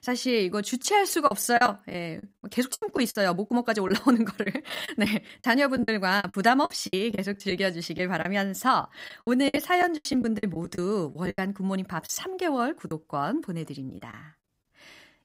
사실 이거 주체할 수가 없어요. 예, 계속 참고 있어요. 목구멍까지 올라오는 거를. 네, 자녀분들과 부담 없이 계속 즐겨주시길 바라면서, 오늘 사연 주신 분들 모두 월간 굿모닝 밥 3개월 구독권 보내드립니다.